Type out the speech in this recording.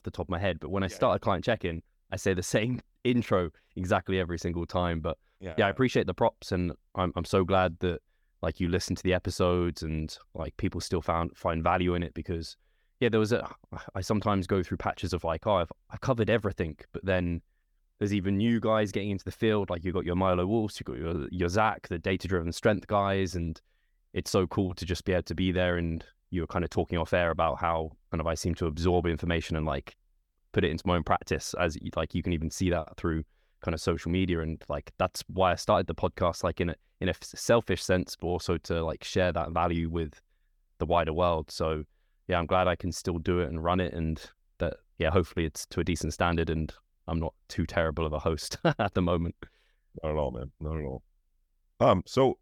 the top of my head but when i yeah. start a client check-in i say the same intro exactly every single time but yeah, yeah i appreciate the props and i'm, I'm so glad that like you listen to the episodes, and like people still found find value in it because, yeah, there was a. I sometimes go through patches of like, oh, I've I covered everything, but then there's even new guys getting into the field. Like you've got your Milo Wolf, you've got your, your Zach, the data driven strength guys. And it's so cool to just be able to be there. And you're kind of talking off air about how kind of I seem to absorb information and like put it into my own practice, as like you can even see that through. Kind of social media, and like that's why I started the podcast. Like in a in a selfish sense, but also to like share that value with the wider world. So, yeah, I'm glad I can still do it and run it, and that yeah, hopefully it's to a decent standard, and I'm not too terrible of a host at the moment. Not at all, man. Not at all. Um. So,